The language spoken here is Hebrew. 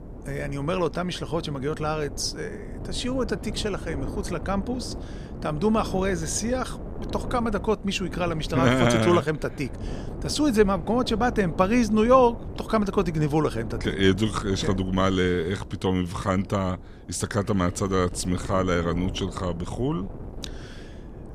אני אומר לאותן משלחות שמגיעות לארץ, תשאירו את התיק שלכם מחוץ לקמפוס, תעמדו מאחורי איזה שיח, בתוך כמה דקות מישהו יקרא למשטרה ותפוצצו לכם את התיק. תעשו את זה מהמקומות שבאתם, פריז, ניו יורק, תוך כמה דקות יגנבו לכם את התיק. יש לך דוגמה לאיך פתאום הבחנת, הסתכלת מהצד על עצמך על הערנות שלך בחו"